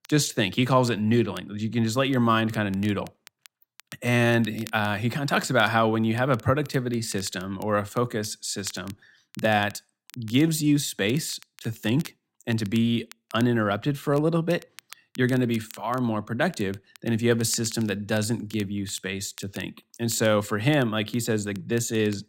just think he calls it noodling you can just let your mind kind of noodle And uh, he kind of talks about how when you have a productivity system or a focus system that gives you space to think and to be uninterrupted for a little bit, you're going to be far more productive than if you have a system that doesn't give you space to think. And so for him, like he says, like this is